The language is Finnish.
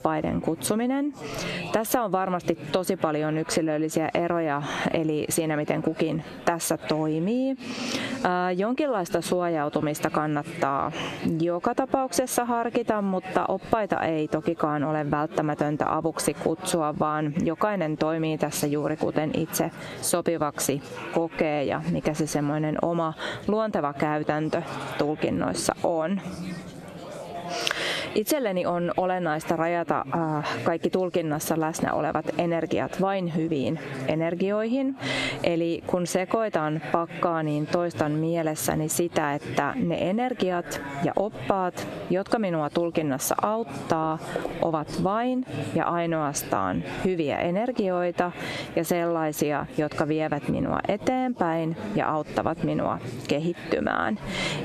kutsuminen. Tässä on varmasti tosi paljon yksilöllisiä eroja, eli siinä miten kukin tässä toimii. Ää, jonkinlaista suojautumista kannattaa joka tapauksessa harkita, mutta oppaita ei tokikaan ole välttämätöntä avuksi kutsua, vaan jokainen toimii tässä juuri kuten itse sopivaksi kokee ja mikä se semmoinen oma luonteva käytäntö tulkinnoissa on. Itselleni on olennaista rajata äh, kaikki tulkinnassa läsnä olevat energiat vain hyviin energioihin. Eli kun sekoitan pakkaa, niin toistan mielessäni sitä, että ne energiat ja oppaat, jotka minua tulkinnassa auttaa, ovat vain ja ainoastaan hyviä energioita ja sellaisia, jotka vievät minua eteenpäin ja auttavat minua kehittymään.